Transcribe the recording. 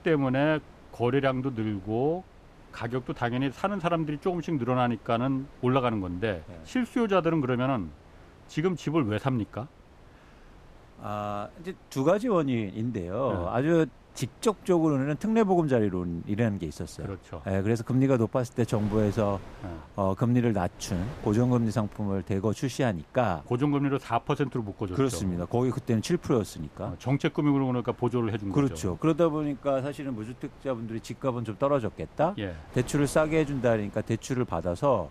거래량도 늘고 가격도 당연히 사는 사람들이 조금씩 늘어나니까는 올라가는 건데 네. 실수요자들은 그러면은 지금 집을 왜 삽니까? 아 이제 두 가지 원인인데요. 네. 아주 직접적으로는 특례보금자리론이라는 게 있었어요 그렇죠. 예, 그래서 금리가 높았을 때 정부에서 어 금리를 낮춘 고정금리 상품을 대거 출시하니까 고정금리로 4%로 묶어졌죠 그렇습니다. 거기 그때는 7%였으니까 아, 정책금융으로 보니까 그러니까 보조를 해준 거죠 그렇죠. 그러다 보니까 사실은 무주택자분들이 집값은 좀 떨어졌겠다 예. 대출을 싸게 해 준다니까 그러니까 대출을 받아서